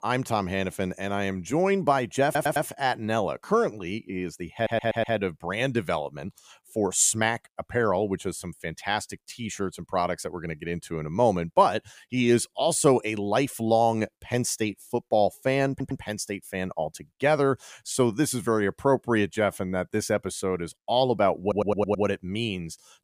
I'm Tom Hannafin and I am joined by Jeff Attenella. Currently is the head of brand development. For Smack Apparel, which has some fantastic t shirts and products that we're going to get into in a moment. But he is also a lifelong Penn State football fan, Penn State fan altogether. So this is very appropriate, Jeff, and that this episode is all about what it means